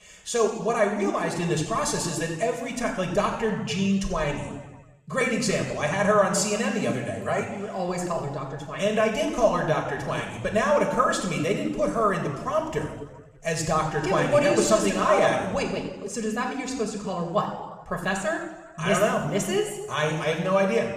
I, so what i realized in this process is that every time like dr gene twangy Great example. I had her on CNN the other day, right? You would always call her Dr. Twangy. And I did call her Dr. Twangy. But now it occurs to me they didn't put her in the prompter as Dr. Yeah, Twangy. What are that you was supposed something to call I her? added. Wait, wait. So does that mean you're supposed to call her what? Professor? Ms. I don't know. Mrs.? I, I have no idea.